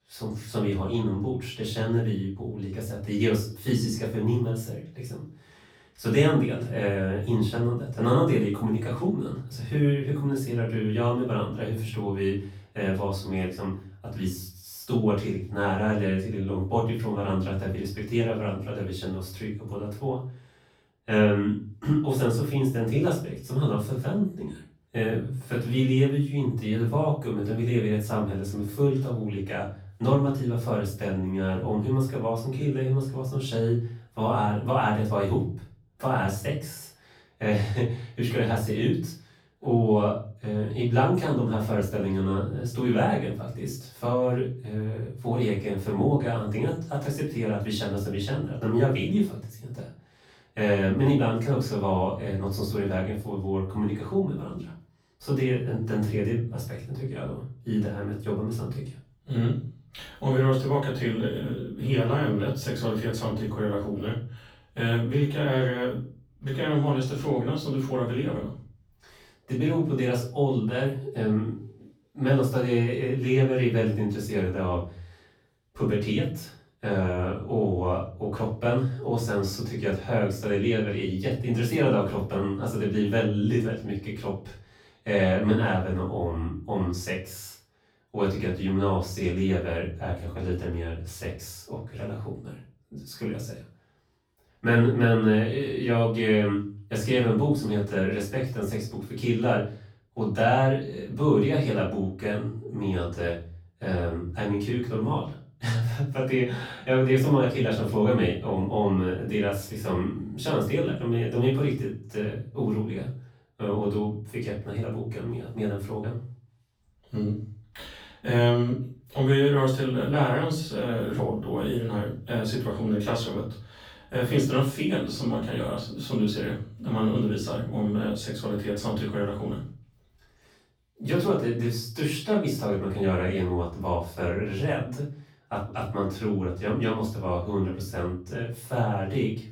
som, som vi har inombords det känner vi ju på olika sätt, det ger oss fysiska förnimmelser. Liksom. Så det är en del, eh, inkännandet. En annan del är ju kommunikationen. Alltså hur, hur kommunicerar du och jag med varandra? Hur förstår vi eh, vad som är liksom att vi står tillräckligt nära eller tillräckligt långt bort ifrån varandra där vi respekterar varandra, där vi känner oss trygga båda två. Eh, och sen så finns det en till aspekt som handlar om förväntningar. Eh, för att vi lever ju inte i ett vakuum utan vi lever i ett samhälle som är fullt av olika normativa föreställningar om hur man ska vara som kille, hur man ska vara som tjej. Vad är, vad är det att vara ihop? Vad är sex? Eh, hur ska det här se ut? Och, eh, ibland kan de här föreställningarna stå i vägen faktiskt för eh, vår egen förmåga. Antingen att, att acceptera att vi känner som vi känner, att nej, men jag vill ju faktiskt inte. Eh, men ibland kan det också vara eh, något som står i vägen för vår kommunikation med varandra. Så det är en, den tredje aspekten tycker jag då i det här med att jobba med samtycke. Mm. Om vi rör oss tillbaka till eh, hela ämnet, sexualitet, samtycke och relationer. Vilka är, vilka är de vanligaste frågorna som du får av eleverna? Det beror på deras ålder. elever är väldigt intresserade av pubertet och, och kroppen. Och sen så tycker jag att högstadieelever är jätteintresserade av kroppen. Alltså det blir väldigt, väldigt mycket kropp. Men även om, om sex. Och jag tycker att gymnasieelever är kanske lite mer sex och relationer. Det skulle jag säga. Men, men jag, jag skrev en bok som heter Respekt, en sexbok för killar. Och där börjar hela boken med, äh, är min kuk normal? för att det, det är så många killar som frågar mig om, om deras liksom, könsdelar. De är, de är på riktigt äh, oroliga. Och då fick jag öppna hela boken med, med den frågan. Mm. Ähm. Om vi rör oss till lärarens roll då i den här situationen i klassrummet. Finns det något fel som man kan göra som du ser det när man undervisar om sexualitet, samtycke och relationer? Jag tror att det, det största misstaget man kan göra är nog att vara för rädd. Att, att man tror att jag, jag måste vara 100 färdig.